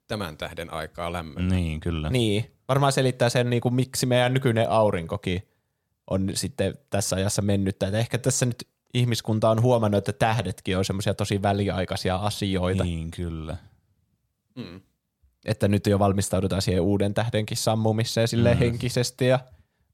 tämän tähden aikaa lämmöllä. Niin, niin. Varmaan selittää sen, niin kuin, miksi meidän nykyinen aurinkokin on sitten tässä ajassa mennyt, että ehkä tässä nyt Ihmiskunta on huomannut, että tähdetkin on semmoisia tosi väliaikaisia asioita. Niin, kyllä. Mm. Että nyt jo valmistaudutaan siihen uuden tähdenkin sammumiseen silleen mm. henkisesti ja